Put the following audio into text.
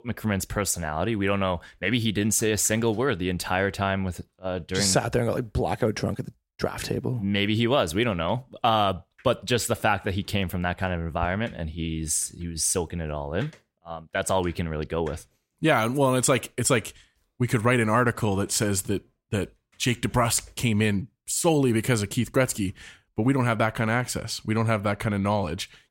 McCormick's personality we don't know maybe he didn't say a single word the entire time with uh during just sat there and got like blackout drunk at the draft table maybe he was we don't know uh but just the fact that he came from that kind of environment and he's he was soaking it all in um that's all we can really go with yeah well it's like it's like we could write an article that says that that Jake Debrus came in solely because of Keith Gretzky, but we don't have that kind of access. We don't have that kind of knowledge.